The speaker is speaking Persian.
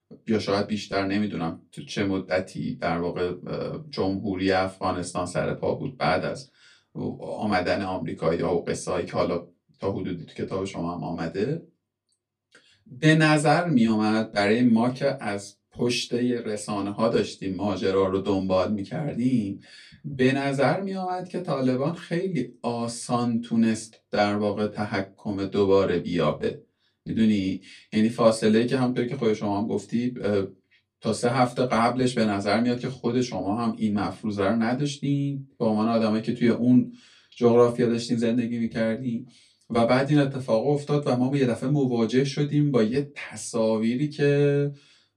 یا شاید بیشتر نمیدونم تو چه مدتی در واقع جمهوری افغانستان سر پا بود بعد از آمدن امریکایی و قصه هایی که حالا تا حدودی تو کتاب شما هم آمده به نظر میامد برای ما که از پشت رسانه ها داشتیم ماجرا رو دنبال میکردیم به نظر میامد که طالبان خیلی آسان تونست در واقع تحکم دوباره بیابه میدونی یعنی فاصله که همطوری که خود شما هم گفتی تا سه هفته قبلش به نظر میاد که خود شما هم این مفروضه رو نداشتیم با عنوان آدمایی که توی اون جغرافیا داشتیم زندگی میکردیم و بعد این اتفاق افتاد و ما به یه دفعه مواجه شدیم با یه تصاویری